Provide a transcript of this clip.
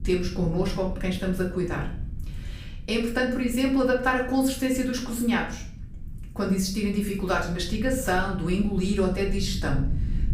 temos connosco ou de quem estamos a cuidar. É importante, por exemplo, adaptar a consistência dos cozinhados, quando existirem dificuldades de mastigação, do engolir ou até de digestão.